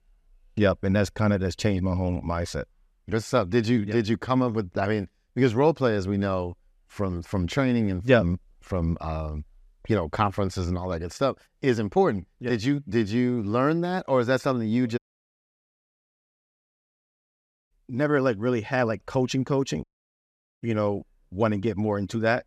Yep. And that's kind of just changed my whole mindset. What's up? Did you yep. did you come up with? I mean, because role play, as we know from from training and from yep. from um, you know conferences and all that good stuff, is important. Yep. Did you did you learn that, or is that something that you just Never like really had like coaching, coaching, you know want to get more into that.